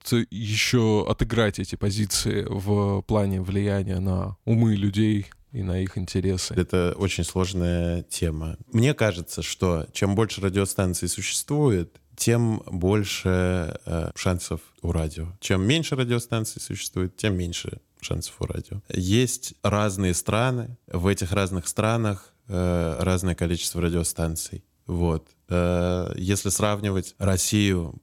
Еще отыграть эти позиции в плане влияния на умы людей и на их интересы. Это очень сложная тема. Мне кажется, что чем больше радиостанций существует, тем больше э, шансов у радио. Чем меньше радиостанций существует, тем меньше шансов у радио. Есть разные страны, в этих разных странах э, разное количество радиостанций. Вот. Если сравнивать Россию